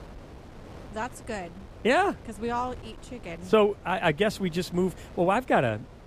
that's good. Yeah, because we all eat chicken. So I, I guess we just move. Well, I've got a,